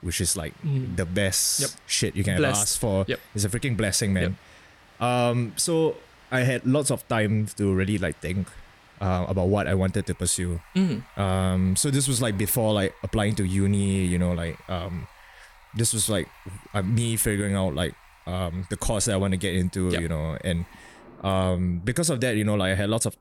which is like mm-hmm. the best yep. shit you can ever ask for. Yep. It's a freaking blessing, man. Yep. Um, so I had lots of time to really like think uh, about what I wanted to pursue. Mm-hmm. Um, so this was like before like applying to uni, you know, like um, this was like me figuring out like um the course that I want to get into, yep. you know, and. Um, because of that you know like I had lots of